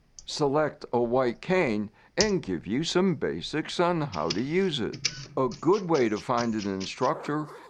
select a white cane and give you some basics on how to use it. A good way to find an instructor